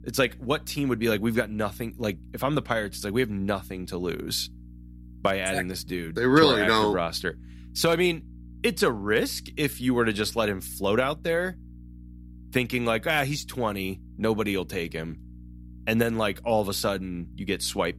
it's like, what team would be like, we've got nothing. Like, if I'm the Pirates, it's like, we have nothing to lose by adding they, this dude they really to the roster. So, I mean, it's a risk if you were to just let him float out there thinking, like, ah, he's 20, nobody will take him. And then, like, all of a sudden, you get